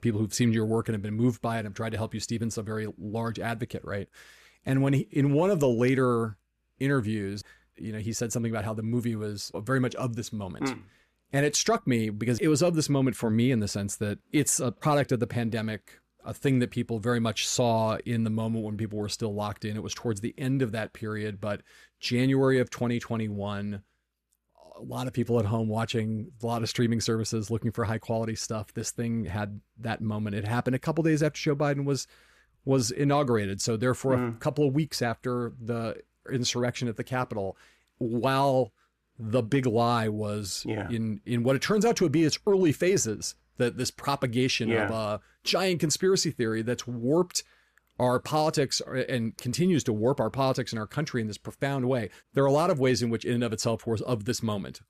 people who've seen your work and have been moved by it and have tried to help you. Steven's a very large advocate, right? And when he in one of the later interviews, you know, he said something about how the movie was very much of this moment, mm. and it struck me because it was of this moment for me in the sense that it's a product of the pandemic. A thing that people very much saw in the moment when people were still locked in. It was towards the end of that period, but January of 2021, a lot of people at home watching, a lot of streaming services looking for high quality stuff. This thing had that moment. It happened a couple of days after Joe Biden was was inaugurated. So therefore, mm-hmm. a couple of weeks after the insurrection at the Capitol, while the big lie was yeah. in in what it turns out to be its early phases. The, this propagation yeah. of a uh, giant conspiracy theory that's warped our politics and continues to warp our politics and our country in this profound way there are a lot of ways in which in and of itself was of this moment